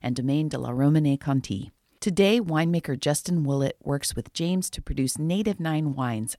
and Domaine de la Romane Conti. Today, winemaker Justin Woollett works with James to produce native nine wines,